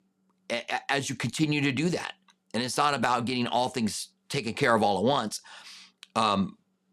as you continue to do that and it's not about getting all things taken care of all at once um